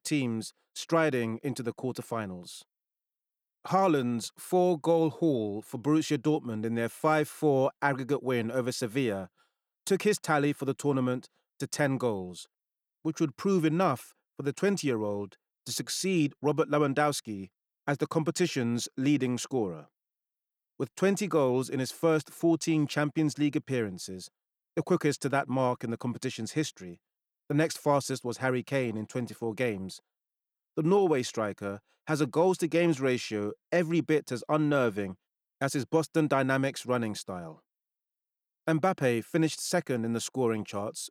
teams striding into the quarter-finals. Haaland's four-goal haul for Borussia Dortmund in their 5-4 aggregate win over Sevilla took his tally for the tournament to 10 goals, which would prove enough for the 20-year-old to succeed Robert Lewandowski as the competition's leading scorer. With 20 goals in his first 14 Champions League appearances, the quickest to that mark in the competition's history. The next fastest was Harry Kane in 24 games. The Norway striker has a goals to games ratio every bit as unnerving as his Boston Dynamics running style. Mbappe finished second in the scoring charts